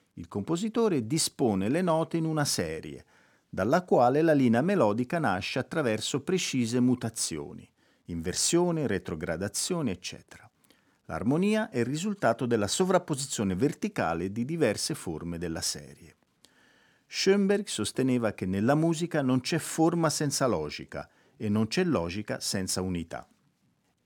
Il compositore dispone le note in una serie, dalla quale la linea melodica nasce attraverso precise mutazioni, inversione, retrogradazione, eccetera. L'armonia è il risultato della sovrapposizione verticale di diverse forme della serie. Schoenberg sosteneva che nella musica non c'è forma senza logica e non c'è logica senza unità.